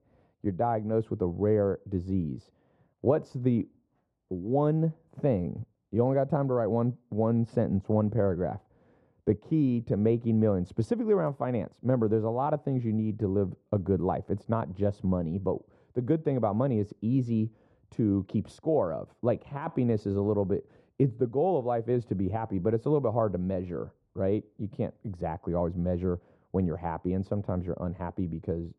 you're diagnosed with a rare disease. what's the one thing? you only got time to write one, one sentence, one paragraph. the key to making millions, specifically around finance, remember there's a lot of things you need to live a good life. it's not just money, but the good thing about money is easy to keep score of. like happiness is a little bit, it's the goal of life is to be happy, but it's a little bit hard to measure right you can't exactly always measure when you're happy and sometimes you're unhappy because